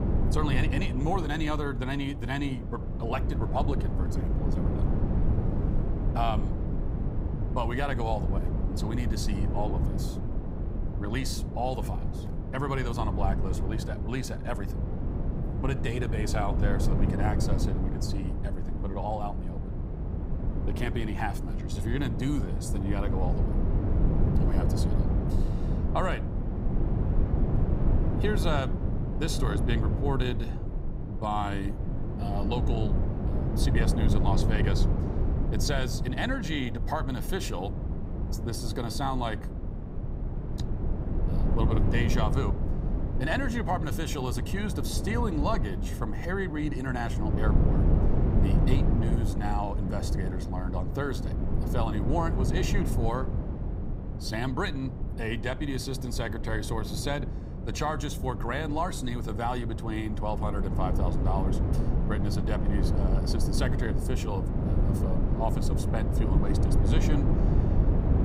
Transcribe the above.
certainly any, any, more than any other than any than any re- elected republican, for example, has ever done. Um, but we got to go all the way. and so we need to see all of this. release all the files. everybody that was on a blacklist, release that. release that, everything put a database out there so that we can access it and we could see everything put it all out in the open there can't be any half measures if you're going to do this then you got to go all the way and we have to see it all all right here's a this story is being reported by uh, local uh, cbs news in las vegas it says an energy department official this is going to sound like a little bit of deja vu an Energy Department official is accused of stealing luggage from Harry Reid International Airport, the eight News Now investigators learned on Thursday. A felony warrant was issued for Sam Britton, a deputy assistant secretary. Sources said the charges for grand larceny with a value between $1,200 and $5,000. Britton is a deputy uh, assistant secretary of the official of, uh, of, uh, Office of Spent Fuel and Waste Disposition.